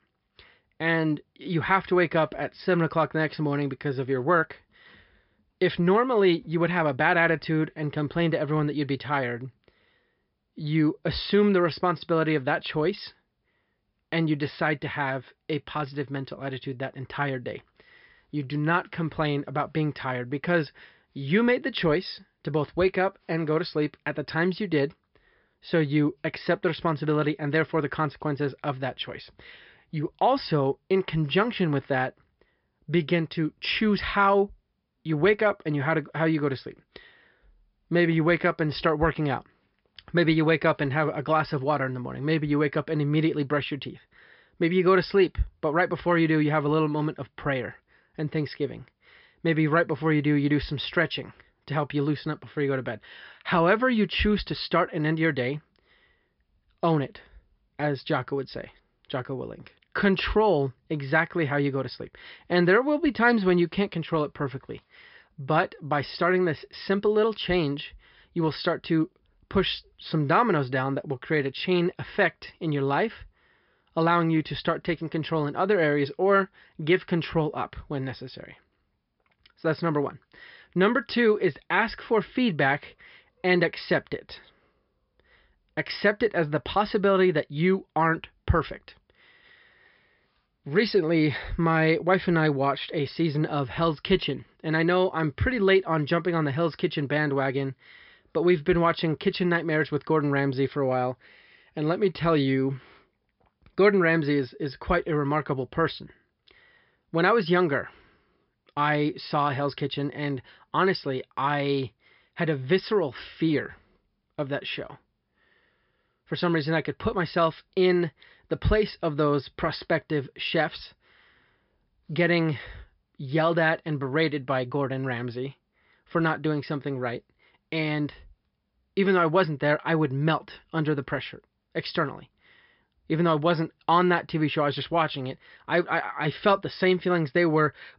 and you have to wake up at 7 o'clock the next morning because of your work if normally you would have a bad attitude and complain to everyone that you'd be tired you assume the responsibility of that choice and you decide to have a positive mental attitude that entire day you do not complain about being tired because you made the choice to both wake up and go to sleep at the times you did so you accept the responsibility and therefore the consequences of that choice you also in conjunction with that begin to choose how you wake up and you how how you go to sleep maybe you wake up and start working out Maybe you wake up and have a glass of water in the morning. Maybe you wake up and immediately brush your teeth. Maybe you go to sleep, but right before you do, you have a little moment of prayer and thanksgiving. Maybe right before you do, you do some stretching to help you loosen up before you go to bed. However, you choose to start and end your day, own it, as Jocko would say, Jocko Willink. Control exactly how you go to sleep. And there will be times when you can't control it perfectly. But by starting this simple little change, you will start to. Push some dominoes down that will create a chain effect in your life, allowing you to start taking control in other areas or give control up when necessary. So that's number one. Number two is ask for feedback and accept it. Accept it as the possibility that you aren't perfect. Recently, my wife and I watched a season of Hell's Kitchen, and I know I'm pretty late on jumping on the Hell's Kitchen bandwagon. But we've been watching Kitchen Nightmares with Gordon Ramsay for a while. And let me tell you, Gordon Ramsay is, is quite a remarkable person. When I was younger, I saw Hell's Kitchen, and honestly, I had a visceral fear of that show. For some reason, I could put myself in the place of those prospective chefs getting yelled at and berated by Gordon Ramsay for not doing something right. And even though I wasn't there, I would melt under the pressure externally. Even though I wasn't on that TV show, I was just watching it. I, I, I felt the same feelings they were,